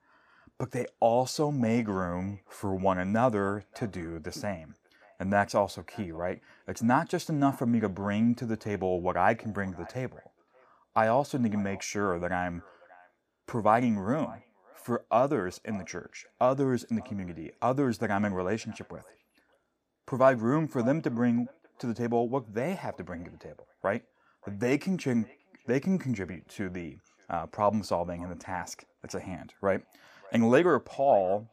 but they also made room for one another to do the same. And that's also key, right? It's not just enough for me to bring to the table what I can bring to the table, I also need to make sure that I'm providing room. For others in the church, others in the community, others that I'm in relationship with, provide room for them to bring to the table what they have to bring to the table, right? That they can trin- they can contribute to the uh, problem solving and the task that's at hand, right? And later, Paul uh,